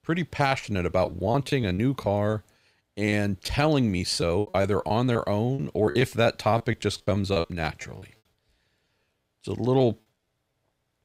pretty passionate about wanting a new car and telling me so either on their own or if that topic just comes up naturally It's a little